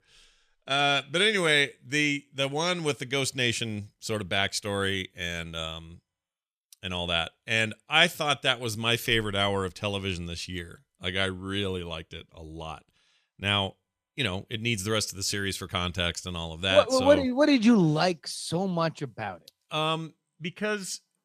Uh, but anyway, the the one with the ghost nation sort of backstory and. Um, and all that and i thought that was my favorite hour of television this year like i really liked it a lot now you know it needs the rest of the series for context and all of that what, so. what, did, what did you like so much about it um because